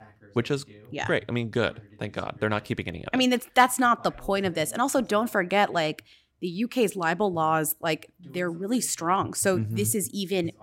which is yeah. great. I mean, good. Thank God. They're not keeping any of it. I mean, that's that's not the point of this. And also don't forget like the UK's libel laws like they're really strong. So mm-hmm. this is even